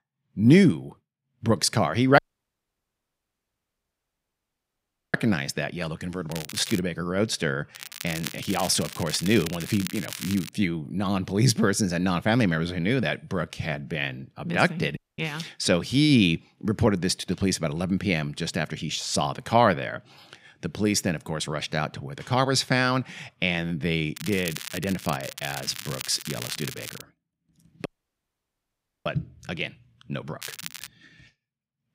knew. Brooke's car. He recognized that yellow convertible Studebaker Roadster. And he also, of course, knew one of the few, you know, few, few non-police persons and non-family members who knew that Brooke had been abducted. Missing, yeah. So he reported this to the police about 11 p.m. just after he saw the car there. The police then, of course, rushed out to where the car was found. And they did identify it as Brook's yellow Studebaker. But again, no Brooke.